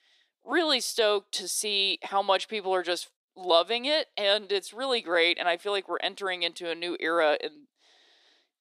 really stoked to see how much people are just loving it, and it's really great, and I feel like we're entering into a new era in